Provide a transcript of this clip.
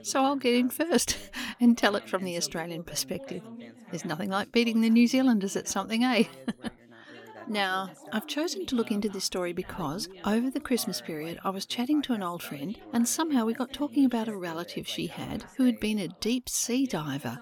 so I'll get in first and tell it from the Australian perspective. There's nothing like beating the New Zealanders at something, eh? Now, I've chosen to look into this story because over the Christmas period I was chatting to an old friend and somehow we got talking about a relative she had who had been a deep sea diver